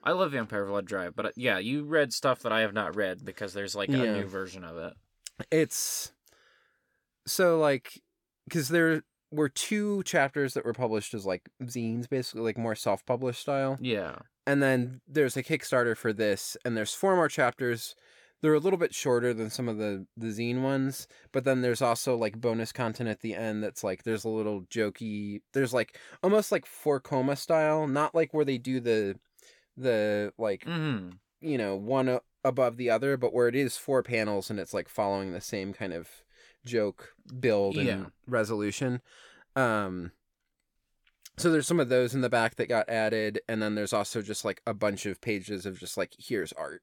I love Vampire Blood Drive. But yeah, you read stuff that I have not read because there's like a yeah. new version of it. It's so like because there were two chapters that were published as like zines basically like more self-published style yeah and then there's a kickstarter for this and there's four more chapters they're a little bit shorter than some of the the zine ones but then there's also like bonus content at the end that's like there's a little jokey there's like almost like four coma style not like where they do the the like mm-hmm. you know one o- above the other but where it is four panels and it's like following the same kind of joke build and yeah. resolution um, so there's some of those in the back that got added and then there's also just like a bunch of pages of just like here's art